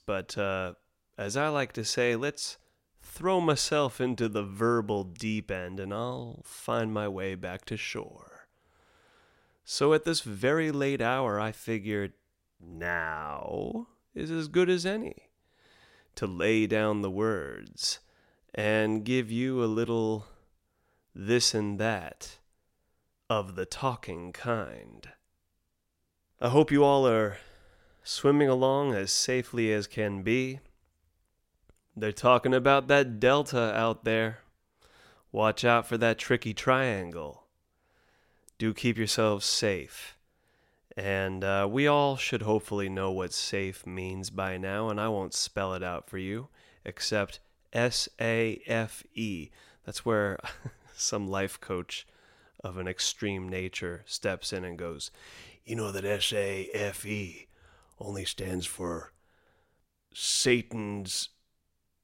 But uh, as I like to say, let's throw myself into the verbal deep end and I'll find my way back to shore. So at this very late hour, I figured now is as good as any to lay down the words. And give you a little this and that of the talking kind. I hope you all are swimming along as safely as can be. They're talking about that delta out there. Watch out for that tricky triangle. Do keep yourselves safe. And uh, we all should hopefully know what safe means by now, and I won't spell it out for you, except. S A F E that's where some life coach of an extreme nature steps in and goes you know that S A F E only stands for satan's